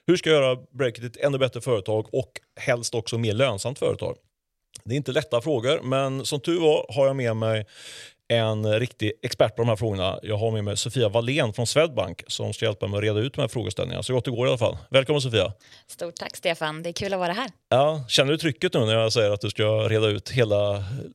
hur ska jag ska göra Breakit ett ännu bättre företag och helst också mer lönsamt företag. Det är inte lätta frågor, men som tur var har jag med mig en riktig expert på de här frågorna. Jag har med mig Sofia Wallén från Swedbank som ska hjälpa mig att reda ut de här frågeställningarna. Så gott i, går i alla fall. Välkommen, Sofia. Stort tack, Stefan. Det är kul att vara här. Ja, känner du trycket nu när jag säger att du ska reda ut hela